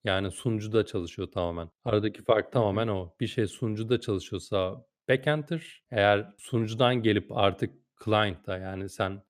Yani sunucu da çalışıyor tamamen. Aradaki fark tamamen o. Bir şey sunucu da çalışıyorsa backend'tir. Eğer sunucudan gelip artık client'a yani sen